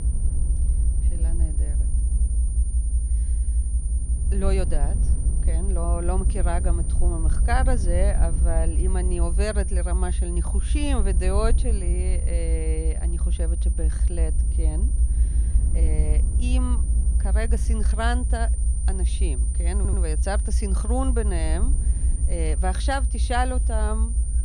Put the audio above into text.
שאלה נהדרת. לא יודעת, כן? לא, לא מכירה גם את תחום המחקר הזה, אבל אם אני עוברת לרמה של ניחושים ודעות שלי, אני חושבת שבהחלט כן. אם כרגע סינכרנת אנשים, כן? ויצרת סינכרון ביניהם, ועכשיו תשאל אותם...